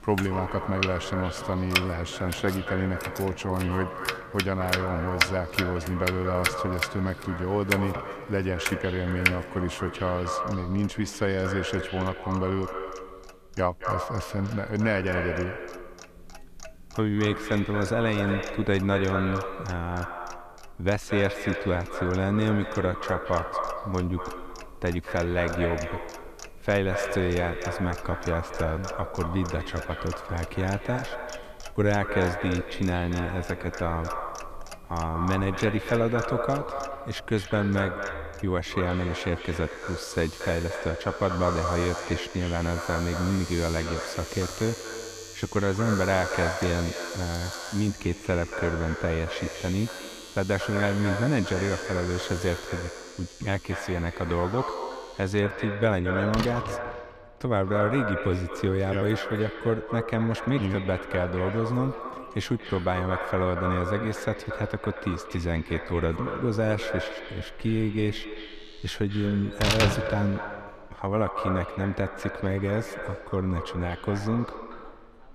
problémákat meg lehessen osztani, lehessen segíteni neki kócsolni, hogy hogyan álljon hozzá, kihozni belőle azt, hogy ezt ő meg tudja oldani, legyen sikerélménye akkor is, hogyha az még nincs visszajelzés egy hónapon belül, ja, ezt, ezt, ne legyen egyedül. Ami még szerintem az elején tud egy nagyon á, veszélyes szituáció lenni, amikor a csapat mondjuk tegyük fel legjobb fejlesztője, az megkapja ezt a, akkor vidd a csapatot felkiáltás, és akkor elkezdi csinálni ezeket a a menedzseri feladatokat, és közben meg jó eséllyel nem is érkezett plusz egy fejlesztő a csapatba, de ha jött is, nyilván ezzel még mindig ő a legjobb szakértő, és akkor az ember elkezd ilyen mindkét szerepkörben teljesíteni. Ráadásul, mint menedzser ő a felelős ezért, hogy úgy elkészüljenek a dolgok, ezért így belenyomja magát továbbra a régi pozíciójába ja. is, hogy akkor nekem most még ja. többet kell dolgoznom és úgy próbálja megfeloldani az egészet, hogy hát akkor 10-12 óra dolgozás, és, és kiégés, és hogy ezután, ha valakinek nem tetszik meg ez, akkor ne csodálkozzunk,